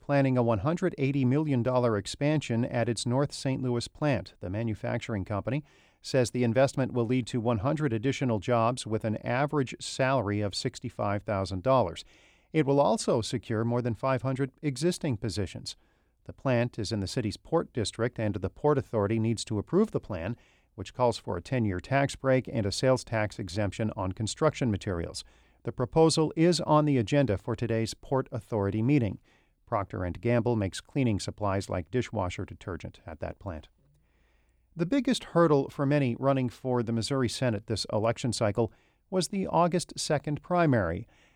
a $180 million expansion at its North St. Louis plant. The manufacturing company says the investment will lead to 100 additional jobs with an average salary of $65,000. It will also secure more than 500 existing positions. The plant is in the city's port district and the port authority needs to approve the plan, which calls for a 10-year tax break and a sales tax exemption on construction materials. The proposal is on the agenda for today's Port Authority meeting. Procter and Gamble makes cleaning supplies like dishwasher detergent at that plant. The biggest hurdle for many running for the Missouri Senate this election cycle was the August 2nd primary.